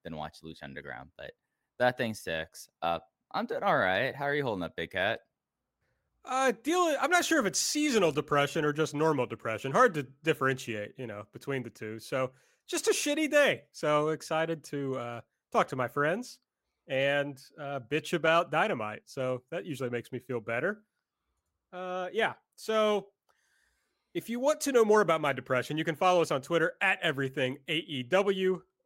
than watch Luch Underground. But that thing sticks. Uh, I'm doing all right. How are you holding up, Big Cat? Uh, deal. I'm not sure if it's seasonal depression or just normal depression. Hard to differentiate, you know, between the two. So just a shitty day. So excited to uh, talk to my friends and uh, bitch about dynamite. So that usually makes me feel better. Uh, Yeah. So if you want to know more about my depression, you can follow us on Twitter at everything AEW